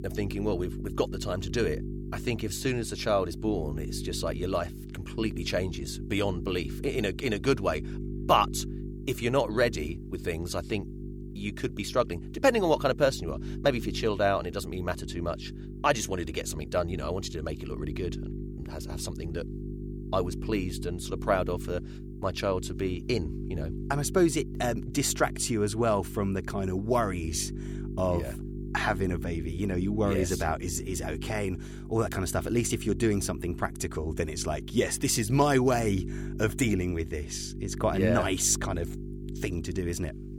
of thinking well we've we've got the time to do it I think as soon as the child is born it's just like your life completely changes beyond belief in a in a good way but if you're not ready with things I think you could be struggling depending on what kind of person you are maybe if you're chilled out and it doesn't really matter too much I just wanted to get something done you know I wanted to make it look really good and have, have something that I was pleased and sort of proud of for uh, My child to be in, you know, and I suppose it um, distracts you as well from the kind of worries of having a baby. You know, your worries about is is okay and all that kind of stuff. At least if you're doing something practical, then it's like, yes, this is my way of dealing with this. It's quite a nice kind of thing to do, isn't it?